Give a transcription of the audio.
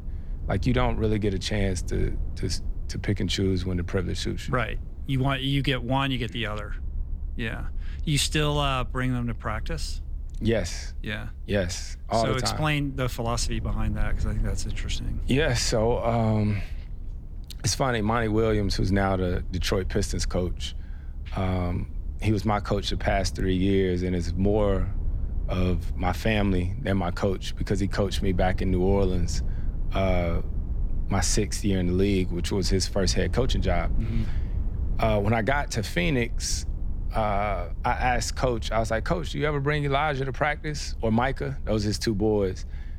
like you don't really get a chance to to to pick and choose when the privilege suits you. right you want you get one, you get the other, yeah, you still uh bring them to practice yes, yeah, yes, All so the time. explain the philosophy behind that because I think that's interesting Yeah, so um. It's funny, Monty Williams, who's now the Detroit Pistons coach, um, he was my coach the past three years and is more of my family than my coach because he coached me back in New Orleans uh, my sixth year in the league, which was his first head coaching job. Mm-hmm. Uh, when I got to Phoenix, uh, I asked Coach, I was like, Coach, do you ever bring Elijah to practice or Micah? Those are his two boys.